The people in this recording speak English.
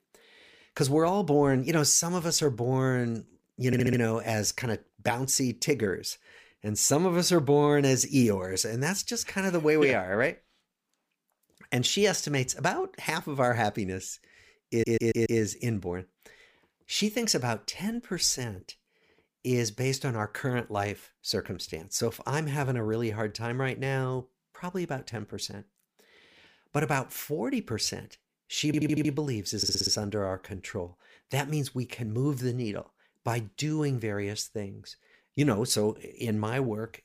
cuz we're all born you know some of us are born you know, as kind of bouncy tiggers. And some of us are born as Eeyores, and that's just kind of the way we yeah. are, right? And she estimates about half of our happiness is inborn. She thinks about 10% is based on our current life circumstance. So if I'm having a really hard time right now, probably about 10%. But about 40% she believes is under our control. That means we can move the needle by doing various things you know so in my work